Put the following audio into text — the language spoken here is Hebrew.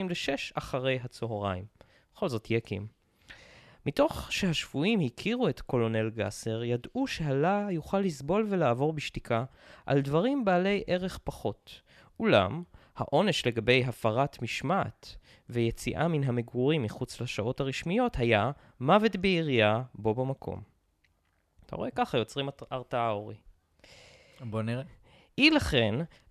ל-6 אחרי הצהריים. בכל זאת יקים. מתוך שהשבויים הכירו את קולונל גסר, ידעו שהלה יוכל לסבול ולעבור בשתיקה על דברים בעלי ערך פחות. אולם... העונש לגבי הפרת משמעת ויציאה מן המגורים מחוץ לשעות הרשמיות היה מוות בעירייה בו במקום. אתה רואה ככה יוצרים הרתעה אורי. בוא נראה. אי לכן